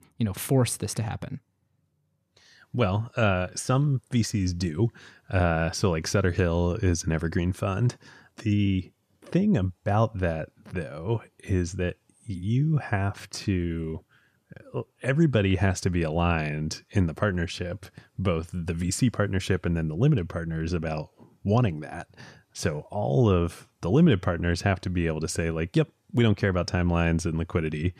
you know force this to happen? Well, uh some VCs do. Uh, so like Sutter Hill is an evergreen fund. The thing about that though is that you have to everybody has to be aligned in the partnership, both the VC partnership and then the limited partners about wanting that. So all of the limited partners have to be able to say like, "Yep, we don't care about timelines and liquidity."